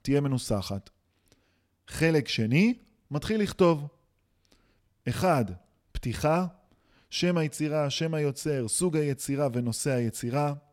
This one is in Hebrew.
תהיה מנוסחת. חלק שני, מתחיל לכתוב. אחד, פתיחה. שם היצירה, שם היוצר, סוג היצירה ונושא היצירה,